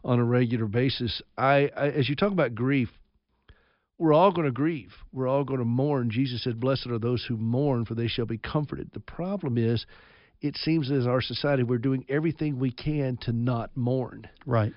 on a regular basis. I, I as you talk about grief, we're all gonna grieve. We're all gonna mourn. Jesus said, Blessed are those who mourn, for they shall be comforted. The problem is it seems as our society, we're doing everything we can to not mourn. Right.